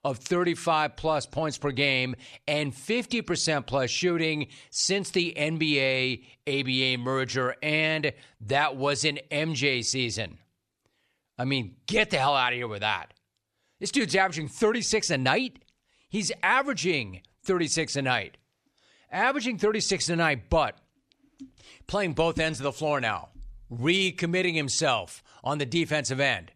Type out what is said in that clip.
of 35 plus points per game and 50% plus shooting since the NBA ABA merger. And that was an MJ season. I mean, get the hell out of here with that. This dude's averaging 36 a night. He's averaging 36 a night. Averaging 36 a night, but playing both ends of the floor now. Recommitting himself on the defensive end.